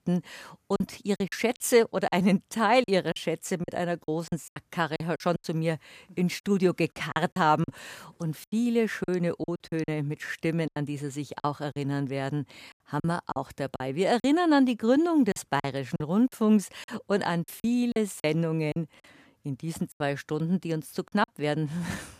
und ihre Schätze oder einen Teil ihrer Schätze mit einer großen Sackkarre schon zu mir ins Studio gekarrt haben. Und viele schöne O-töne mit Stimmen, an die sie sich auch erinnern werden, haben wir auch. Dabei. Wir erinnern an die Gründung des Bayerischen Rundfunks und an viele Sendungen in diesen zwei Stunden, die uns zu knapp werden.